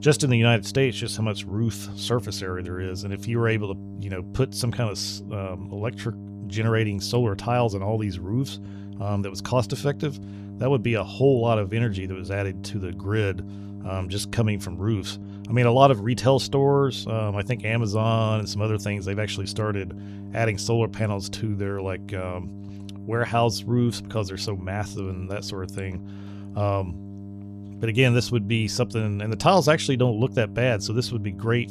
just in the united states just how much roof surface area there is and if you were able to you know put some kind of um electric generating solar tiles on all these roofs um that was cost effective that would be a whole lot of energy that was added to the grid um just coming from roofs i mean a lot of retail stores um i think amazon and some other things they've actually started adding solar panels to their like um Warehouse roofs because they're so massive and that sort of thing. Um, but again, this would be something, and the tiles actually don't look that bad. So this would be great